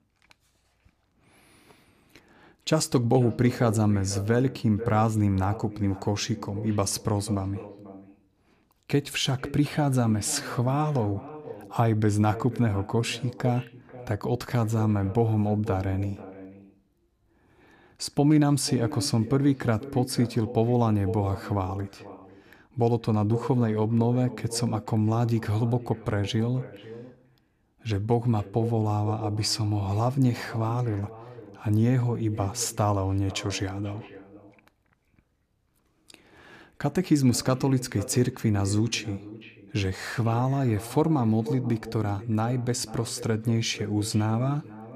Často k Bohu prichádzame s veľkým prázdnym nákupným košíkom, iba s prozbami. Keď však prichádzame s chválou aj bez nákupného košíka, tak odchádzame Bohom obdarený. Spomínam si, ako som prvýkrát pocítil povolanie Boha chváliť. Bolo to na duchovnej obnove, keď som ako mladík hlboko prežil, že Boh ma povoláva, aby som ho hlavne chválil a nie ho iba stále o niečo žiadal. Katechizmus katolickej cirkvi nás učí, že chvála je forma modlitby, ktorá najbezprostrednejšie uznáva,